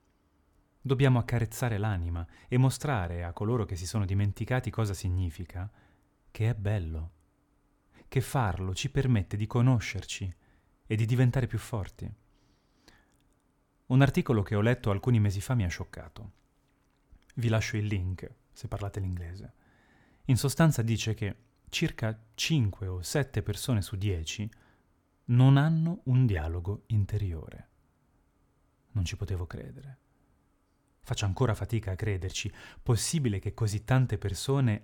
Dobbiamo accarezzare l'anima e mostrare a coloro che si sono dimenticati cosa significa, che è bello, che farlo ci permette di conoscerci e di diventare più forti. Un articolo che ho letto alcuni mesi fa mi ha scioccato. Vi lascio il link, se parlate l'inglese. In sostanza dice che circa 5 o 7 persone su 10 non hanno un dialogo interiore. Non ci potevo credere. Faccio ancora fatica a crederci possibile che così tante persone